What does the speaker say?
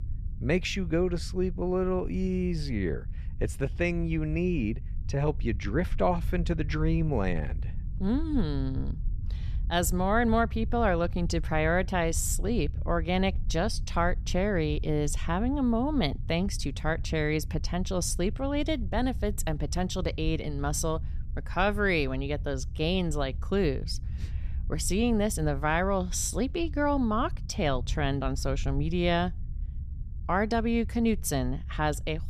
makes you go to sleep a little easier. It's the thing you need. To help you drift off into the dreamland. Mm. As more and more people are looking to prioritize sleep, organic Just Tart Cherry is having a moment thanks to Tart Cherry's potential sleep related benefits and potential to aid in muscle recovery when you get those gains like clues. We're seeing this in the viral sleepy girl mocktail trend on social media. RW Knutson has a